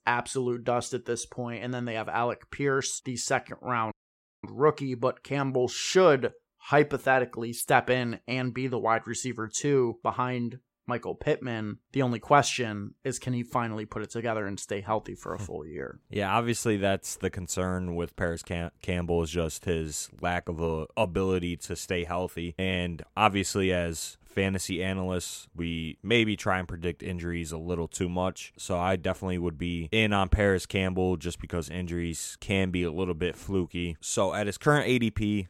absolute dust at this point and then they have Alec Pierce the second round rookie but Campbell should hypothetically step in and be the wide receiver too behind Michael Pittman the only question is can he finally put it together and stay healthy for a full year Yeah obviously that's the concern with Paris Cam- Campbell is just his lack of a ability to stay healthy and obviously as Fantasy analysts, we maybe try and predict injuries a little too much. So I definitely would be in on Paris Campbell just because injuries can be a little bit fluky. So at his current ADP